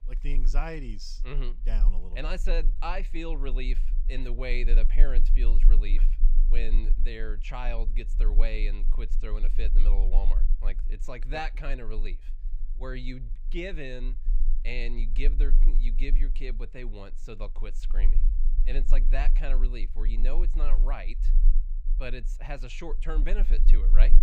like the anxieties mm-hmm. down a little and bit and i said i feel relief in the way that a parent feels relief when their child gets their way and quits throwing a fit in the middle of walmart like it's like that yeah. kind of relief where you give in and you give their, you give your kid what they want so they'll quit screaming and it's like that kind of relief where you know it's not right but it has a short-term benefit to it right